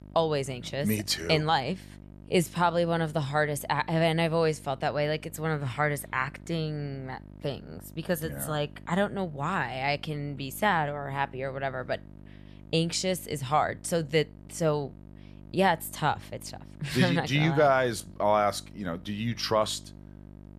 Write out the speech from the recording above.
always anxious Me too. in life, is probably one of the hardest. And I've always felt that way. Like it's one of the hardest acting. Things because it's yeah. like I don't know why I can be sad or happy or whatever, but anxious is hard. So that so, yeah, it's tough. It's tough. you, do you lie. guys? I'll ask. You know, do you trust?